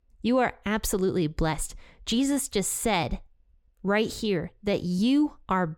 you are absolutely blessed jesus just said right here that you are